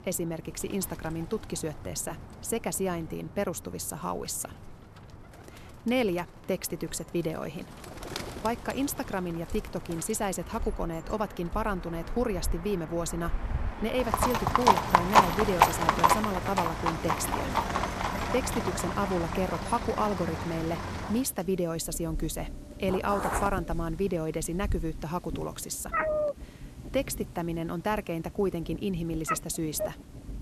esimerkiksi Instagramin tutkisyötteessä sekä sijaintiin perustuvissa hauissa. 4. Tekstitykset videoihin. Vaikka Instagramin ja TikTokin sisäiset hakukoneet ovatkin parantuneet hurjasti viime vuosina, ne eivät silti kuule tai näe videosisältöä samalla tavalla kuin tekstiä. Tekstityksen avulla kerrot hakualgoritmeille, mistä videoissasi on kyse, eli autat parantamaan videoidesi näkyvyyttä hakutuloksissa. Tekstittäminen on tärkeintä kuitenkin inhimillisistä syistä.